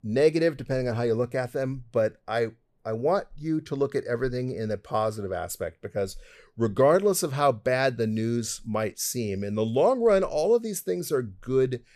negative, depending on how you look at them. But i I want you to look at everything in a positive aspect, because regardless of how bad the news might seem, in the long run, all of these things are good